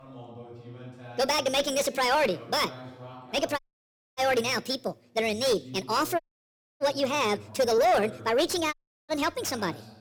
go back to making this a priority. But make a priority now, people. That are in need and offer what you have to the Lord by reaching out and helping somebody.